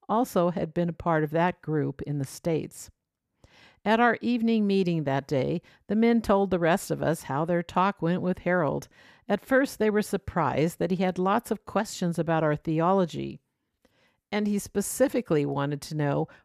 also had been a part of that group in the States. At our evening meeting that day, the men told the rest of us how their talk went with Harold. At first they were surprised that he had lots of questions about our theology. And he specifically wanted to know